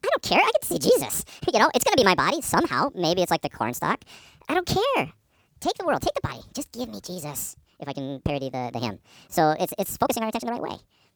I don't care. I get to see Jesus. you know, it's going to be my body somehow. Maybe it's like the cornstalk. I don't care. Take the world, take the body. Just give me Jesus. If I can parody the the hymn. So, it's, it's focusing our attention the right way.